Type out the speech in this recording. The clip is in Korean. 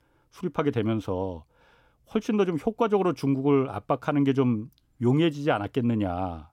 수립하게 되면서 훨씬 더좀 효과적으로 중국을 압박하는 게좀 용해지지